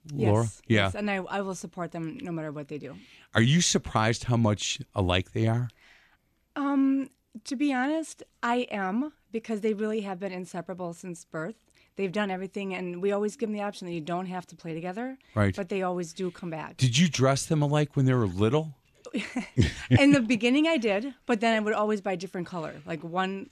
yes, yeah. yes and I, I will support them no matter what they do are you surprised how much alike they are um, to be honest i am because they really have been inseparable since birth they've done everything and we always give them the option that you don't have to play together right. but they always do come back did you dress them alike when they were little in the beginning i did but then i would always buy a different color like one